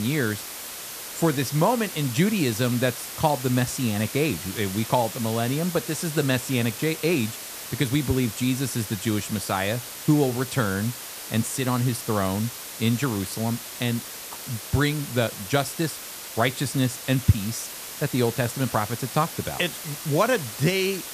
years for this moment in Judaism that's called the Messianic Age. We call it the Millennium, but this is the Messianic Age because we believe Jesus is the Jewish Messiah who will return and sit on his throne in Jerusalem and bring the justice, righteousness and peace that the Old Testament prophets had talked about. It's what a day